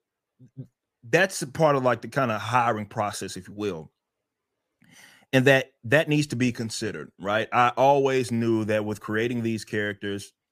that's a part of like the kind of hiring process if you will and that that needs to be considered right i always knew that with creating these characters